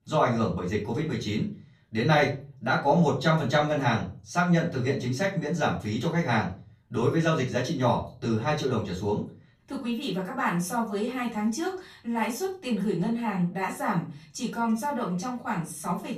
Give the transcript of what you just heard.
do ảnh hưởng bởi dịch COVID-19. Đến nay, đã có 100% ngân hàng xác nhận thực hiện chính sách miễn giảm phí cho khách hàng đối với giao dịch giá trị nhỏ từ 2 triệu đồng trở xuống. Thưa quý vị và các bạn, so với 2 tháng trước, lãi suất tiền gửi ngân hàng đã giảm, chỉ còn dao động trong khoảng